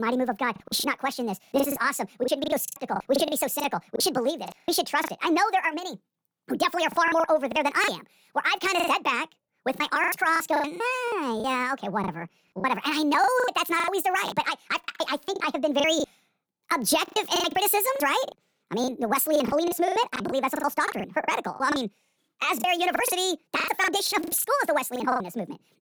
mighty move of God. We should not question this. This is awesome. We shouldn't be so skeptical. We shouldn't be so cynical. We should believe this. We should trust it. I know there are many who definitely are far more over there than I am. Where I've kind of sat back with my arms crossed, going, ah, yeah, okay, whatever, whatever. And I know that that's not always the right, but I, I, I, I think I have been very objective in my criticisms, right? I mean, the Wesleyan holiness movement, I believe that's a false doctrine, radical. Well, I mean, Asbury University, that's the foundation of their school, is the Wesleyan holiness movement.